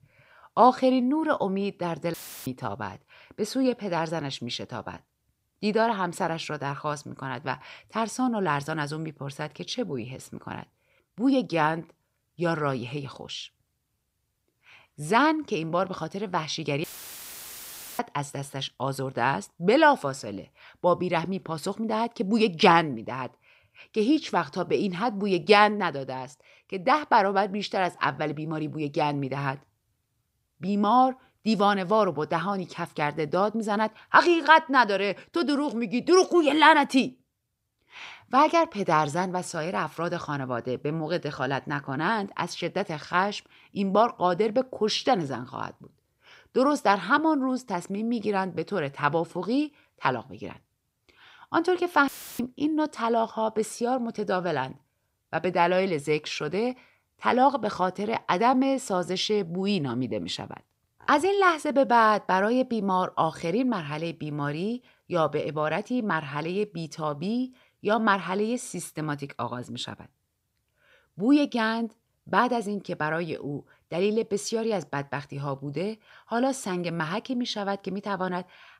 آخرین نور امید در دلش میتابد به سوی پدرزنش میشتابد دیدار همسرش را درخواست می کند و ترسان و لرزان از اون می که چه بویی حس می کند؟ بوی گند یا رایه خوش؟ زن که این بار به خاطر وحشیگری شدت از دستش آزرده است بلافاصله فاصله با بیرحمی پاسخ میدهد که بوی گن میدهد که هیچ وقت تا به این حد بوی گن نداده است که ده برابر بیشتر از اول بیماری بوی گن میدهد بیمار دیوانه وارو با دهانی کف کرده داد میزند حقیقت نداره تو دروغ میگی دروغ خوی لعنتی و اگر پدرزن و سایر افراد خانواده به موقع دخالت نکنند از شدت خشم این بار قادر به کشتن زن خواهد بود درست در همان روز تصمیم میگیرند به طور توافقی طلاق بگیرند آنطور که فهمیدیم این نوع طلاق ها بسیار متداولند و به دلایل ذکر شده طلاق به خاطر عدم سازش بویی نامیده می شود از این لحظه به بعد برای بیمار آخرین مرحله بیماری یا به عبارتی مرحله بیتابی یا مرحله سیستماتیک آغاز می شود. بوی گند بعد از این که برای او دلیل بسیاری از بدبختی ها بوده حالا سنگ محک می شود که می تواند